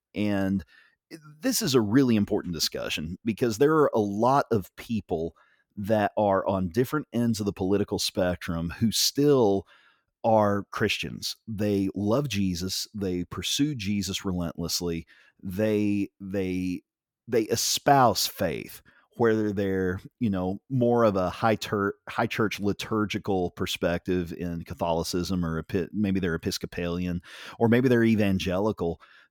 And this is a really important discussion because there are a lot of people that are on different ends of the political spectrum who still are Christians. They love Jesus, they pursue Jesus relentlessly. They they they espouse faith, whether they're you know more of a high, ter- high church liturgical perspective in Catholicism, or epi- maybe they're Episcopalian, or maybe they're Evangelical.